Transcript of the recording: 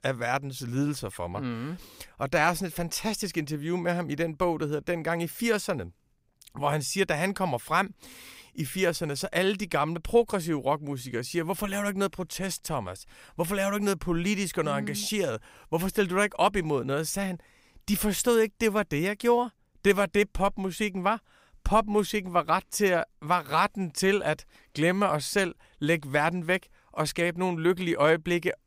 af verdens lidelser for mig. Mm. Og der er sådan et fantastisk interview med ham i den bog, der hedder Dengang i 80'erne. Hvor han siger, da han kommer frem i 80'erne, så alle de gamle progressive rockmusikere siger, hvorfor laver du ikke noget protest, Thomas? Hvorfor laver du ikke noget politisk og noget engageret? Hvorfor stiller du dig ikke op imod noget? Så sagde han, de forstod ikke, det var det, jeg gjorde. Det var det, popmusikken var. Popmusikken var, ret til at, var retten til at glemme os selv, lægge verden væk og skabe nogle lykkelige øjeblikke